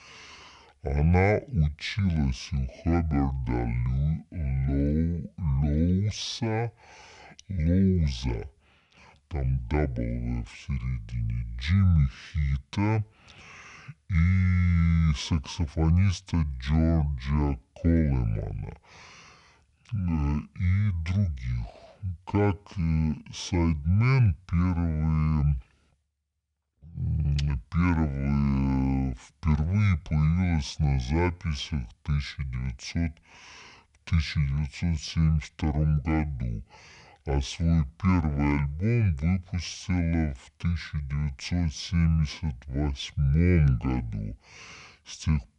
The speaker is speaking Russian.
Она училась у Хоберда Ло, Лоуза, там W в середине, Джимми Хита и саксофониста Джорджа Колемана э, и других. Как сайдмен э, первые. Первые, впервые появилась на записях в 1900, 1972 году, а свой первый альбом выпустила в 1978 году. С тех